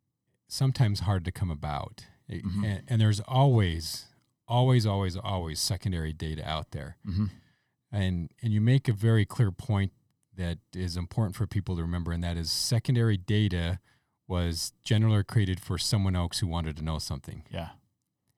sometimes hard to come about, mm-hmm. and, and there's always, always, always, always secondary data out there. Mm-hmm. And and you make a very clear point that is important for people to remember, and that is secondary data was generally created for someone else who wanted to know something. Yeah